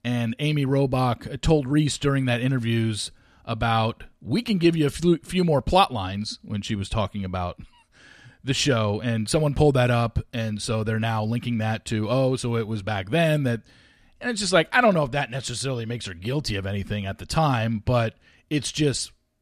And Amy Robach told Reese during that interview's about we can give you a few more plot lines when she was talking about the show. And someone pulled that up, and so they're now linking that to oh, so it was back then that. And it's just like I don't know if that necessarily makes her guilty of anything at the time, but it's just